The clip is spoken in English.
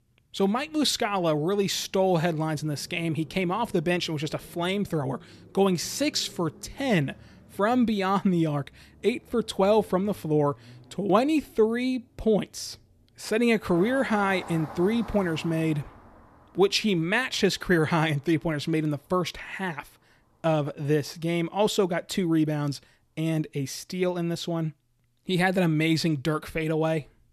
So, Mike Muscala really stole headlines in this game. He came off the bench and was just a flamethrower, going six for 10 from beyond the arc, eight for 12 from the floor, 23 points, setting a career high in three pointers made, which he matched his career high in three pointers made in the first half of this game. Also, got two rebounds and a steal in this one. He had that amazing Dirk fadeaway,